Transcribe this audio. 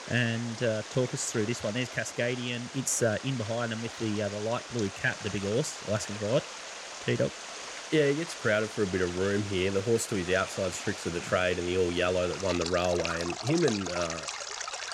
and uh, talk us through this one. There's Cascadian. It's uh, in behind them with the uh, the light blue cap, the big horse, Alaskan God. T Dogs. Yeah, he gets crowded for a bit of room here. The horse to his outside tricks of the trade and the all yellow that won the railway. And him and